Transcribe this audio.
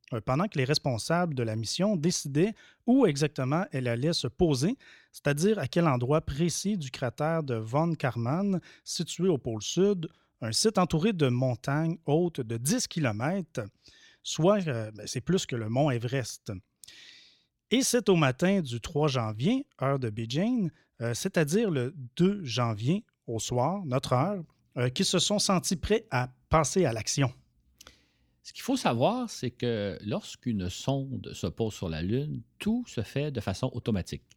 pendant que les responsables de la mission décidaient où exactement elle allait se poser, c'est-à-dire à quel endroit précis du cratère de Von Karman, situé au pôle sud, un site entouré de montagnes hautes de 10 km, soit euh, c'est plus que le mont Everest. Et c'est au matin du 3 janvier, heure de Beijing, euh, c'est-à-dire le 2 janvier au soir, notre heure, euh, qu'ils se sont sentis prêts à passer à l'action. Ce qu'il faut savoir, c'est que lorsqu'une sonde se pose sur la Lune, tout se fait de façon automatique,